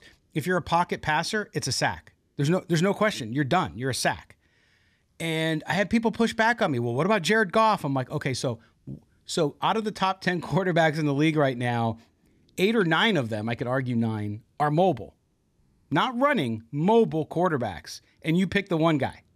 you're a pocket passer—it's a sack. There's no, there's no question. You're done. You're a sack. And I had people push back on me. Well, what about Jared Goff? I'm like, okay, so so out of the top 10 quarterbacks in the league right now, eight or nine of them, I could argue nine, are mobile, not running, mobile quarterbacks. And you pick the one guy.